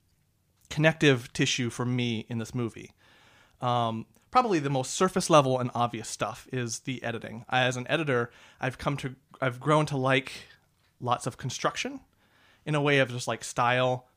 connective tissue for me in this movie. Um Probably the most surface-level and obvious stuff is the editing. As an editor, I've come to, I've grown to like lots of construction, in a way of just like style